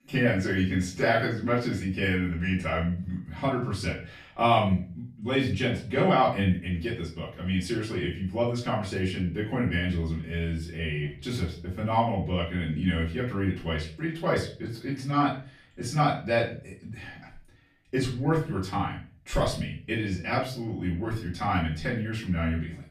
can so he can stack as much as he can in the meantime. Hundred percent. Um ladies and gents, go out and, and get this book. I mean, seriously, if you've loved this conversation, Bitcoin Evangelism is a just a, a phenomenal book, and you know, if you have to read it twice, read it twice. It's it's not it's not that it's worth your time. Trust me, it is absolutely worth your time. And ten years from now, you'll be